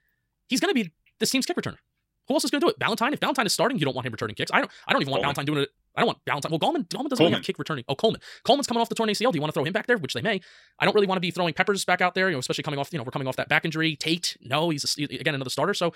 he's gonna be this team's kick returner. Who else is gonna do it? Valentine. If Valentine is starting, you don't want him returning kicks. I don't. I don't even want Valentine doing it. I don't want Valentine. Well, Gallman. Gallman doesn't really have kick returning. Oh, Coleman. Coleman's coming off the torn ACL. Do you want to throw him back there? Which they may. I don't really want to be throwing peppers back out there, you know, especially coming off, you know, we're coming off that back injury. Tate, no, he's, a, he's again another starter, so